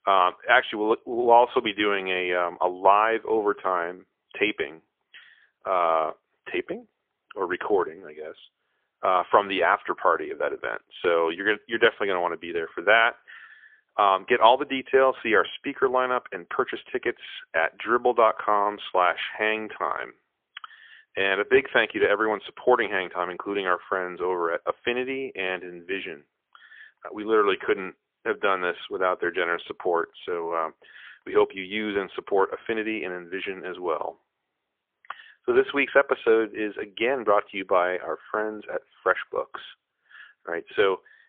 Um, actually, we'll, we'll also be doing a um, a live overtime taping, uh, taping, or recording, I guess. Uh, from the after party of that event, so you're gonna, you're definitely going to want to be there for that. Um, get all the details, see our speaker lineup, and purchase tickets at dribble.com/hangtime. And a big thank you to everyone supporting Hangtime, including our friends over at Affinity and Envision. Uh, we literally couldn't have done this without their generous support. So uh, we hope you use and support Affinity and Envision as well. So this week's episode is again brought to you by our friends at FreshBooks, right? So